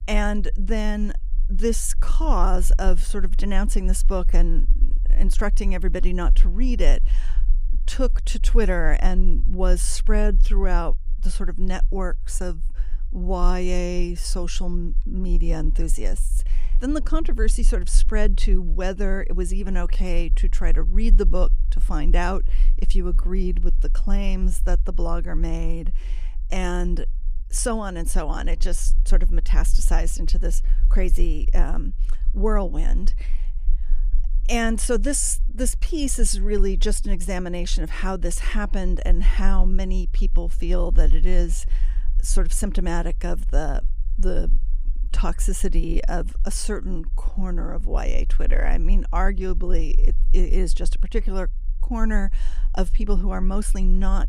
and then this cause of sort of denouncing this book and instructing everybody not to read it took to twitter and was spread throughout the sort of networks of YA social media enthusiasts. Then the controversy sort of spread to whether it was even okay to try to read the book to find out if you agreed with the claims that the blogger made and so on and so on. It just sort of metastasized into this crazy um, whirlwind. And so this this piece is really just an examination of how this happened and how many people feel that it is sort of symptomatic of the the toxicity of a certain corner of Y a Twitter I mean arguably it, it is just a particular corner of people who are mostly not